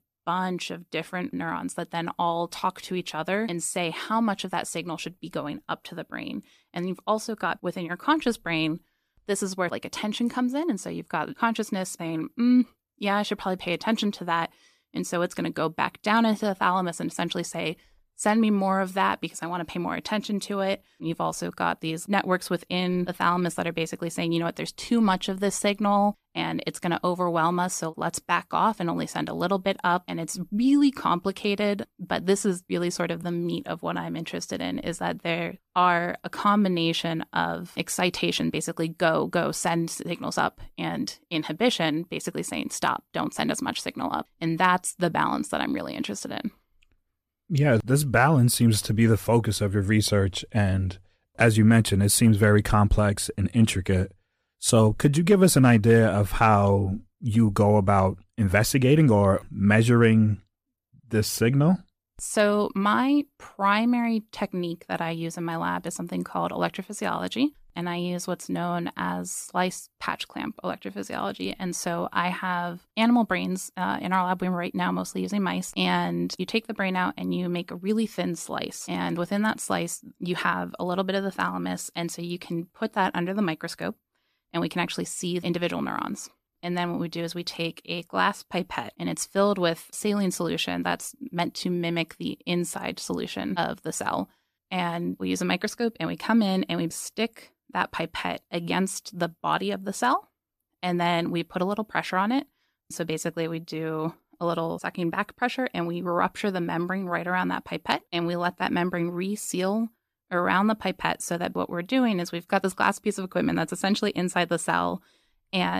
bunch of different neurons that then all talk to each other and say how much of that signal should be going up to the brain. And you've also got within your conscious brain, this is where like attention comes in. And so you've got consciousness saying, mm, yeah, I should probably pay attention to that. And so it's going to go back down into the thalamus and essentially say, send me more of that because I want to pay more attention to it. And you've also got these networks within the thalamus that are basically saying, you know what, there's too much of this signal. And it's going to overwhelm us. So let's back off and only send a little bit up. And it's really complicated. But this is really sort of the meat of what I'm interested in is that there are a combination of excitation, basically go, go, send signals up, and inhibition, basically saying stop, don't send as much signal up. And that's the balance that I'm really interested in. Yeah, this balance seems to be the focus of your research. And as you mentioned, it seems very complex and intricate. So, could you give us an idea of how you go about investigating or measuring this signal? So, my primary technique that I use in my lab is something called electrophysiology. And I use what's known as slice patch clamp electrophysiology. And so, I have animal brains uh, in our lab. We're right now mostly using mice. And you take the brain out and you make a really thin slice. And within that slice, you have a little bit of the thalamus. And so, you can put that under the microscope and we can actually see the individual neurons. And then what we do is we take a glass pipette and it's filled with saline solution that's meant to mimic the inside solution of the cell. And we use a microscope and we come in and we stick that pipette against the body of the cell and then we put a little pressure on it. So basically we do a little sucking back pressure and we rupture the membrane right around that pipette and we let that membrane reseal. Around the pipette, so that what we're doing is we've got this glass piece of equipment that's essentially inside the cell,